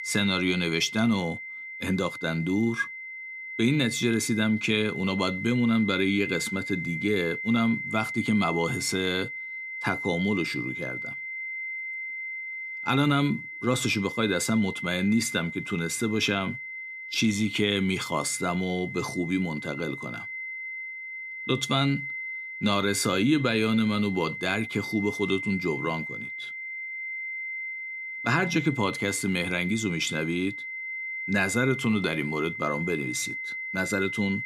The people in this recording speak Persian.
سناریو نوشتن و انداختن دور به این نتیجه رسیدم که اونا باید بمونن برای یه قسمت دیگه اونم وقتی که مباحث تکامل رو شروع کردم الانم راستشو بخواید اصلا مطمئن نیستم که تونسته باشم چیزی که میخواستم و به خوبی منتقل کنم لطفا نارسایی بیان منو با درک خوب خودتون جبران کنید و هر جا که پادکست مهرنگیز رو میشنوید نظرتون رو در این مورد برام بنویسید نظرتون